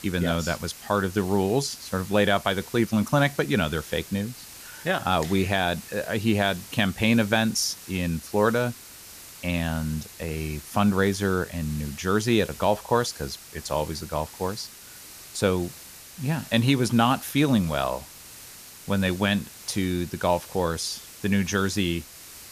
even yes. though that was part of the rules sort of laid out by the Cleveland Clinic. But, you know, they're fake news. Yeah. Uh, we had, uh, he had campaign events in Florida and a fundraiser in New Jersey at a golf course because it's always a golf course. So, yeah, and he was not feeling well when they went to the golf course, the New Jersey